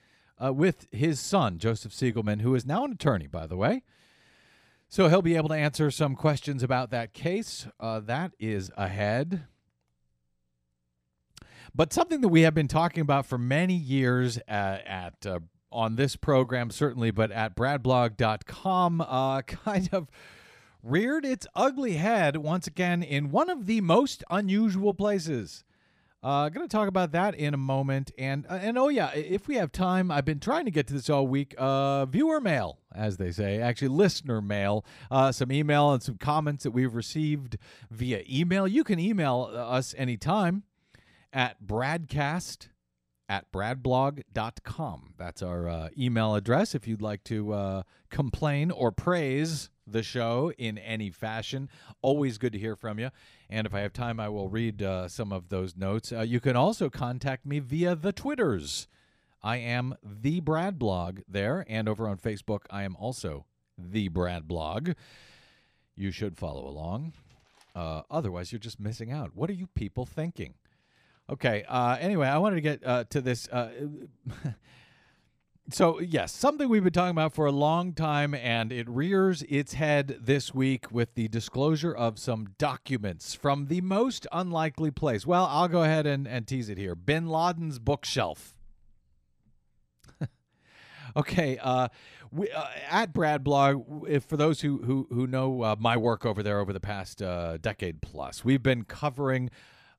uh, with his son, Joseph Siegelman, who is now an attorney, by the way. So he'll be able to answer some questions about that case. Uh, that is ahead. But something that we have been talking about for many years at. at uh, on this program certainly but at bradblog.com uh, kind of reared its ugly head once again in one of the most unusual places i uh, going to talk about that in a moment and uh, and oh yeah if we have time i've been trying to get to this all week Uh, viewer mail as they say actually listener mail uh, some email and some comments that we've received via email you can email us anytime at broadcast At bradblog.com. That's our uh, email address if you'd like to uh, complain or praise the show in any fashion. Always good to hear from you. And if I have time, I will read uh, some of those notes. Uh, You can also contact me via the Twitters. I am the Bradblog there. And over on Facebook, I am also the Bradblog. You should follow along. Uh, Otherwise, you're just missing out. What are you people thinking? Okay. Uh, anyway, I wanted to get uh, to this. Uh, so, yes, something we've been talking about for a long time, and it rears its head this week with the disclosure of some documents from the most unlikely place. Well, I'll go ahead and and tease it here: Bin Laden's bookshelf. okay. Uh, we, uh, at Brad Blog, if, for those who who who know uh, my work over there over the past uh, decade plus, we've been covering.